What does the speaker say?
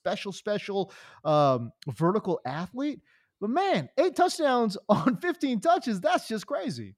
special um, vertical athlete. But man, eight touchdowns on 15 touches, that's just crazy.